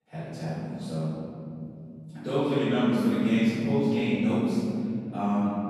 had a tackle. So those are your numbers for the game. Some post-game notes. Um,